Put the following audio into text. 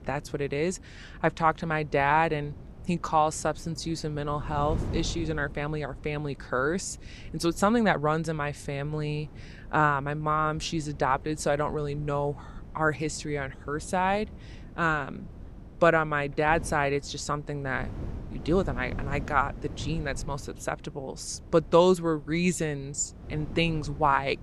that's what it is. I've talked to my dad and he calls substance use and mental health issues in our family, our family curse. And so it's something that runs in my family. Uh, my mom, she's adopted. So I don't really know our history on her side. Um, but on my dad's side, it's just something that you deal with. And I, and I got the gene that's most susceptible. But those were reasons and things why it